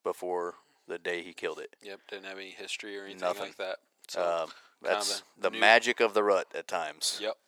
before the day he killed it. Yep, didn't have any history or anything Nothing. like that. So uh, that's the new... magic of the rut at times. Yep.